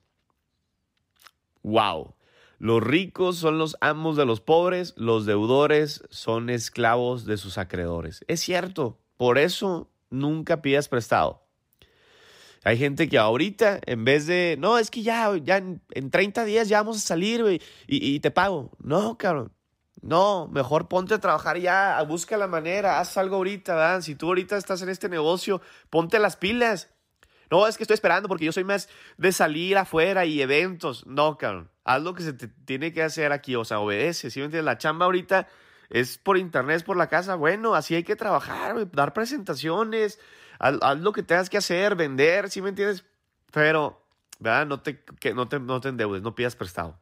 Wow. Los ricos son los amos de los pobres, los deudores son esclavos de sus acreedores. Es cierto, por eso nunca pidas prestado. Hay gente que ahorita, en vez de, no, es que ya, ya en, en 30 días ya vamos a salir wey, y, y te pago. No, cabrón. No, mejor ponte a trabajar ya, busca la manera, haz algo ahorita, Dan. Si tú ahorita estás en este negocio, ponte las pilas. No, es que estoy esperando porque yo soy más de salir afuera y eventos. No, cabrón. Haz lo que se te tiene que hacer aquí. O sea, obedece. ¿Sí me entiendes? La chamba ahorita es por internet, es por la casa. Bueno, así hay que trabajar, dar presentaciones. Haz, haz lo que tengas que hacer, vender. ¿Sí me entiendes? Pero, ¿verdad? No te, que, no, te, no te endeudes, no pidas prestado.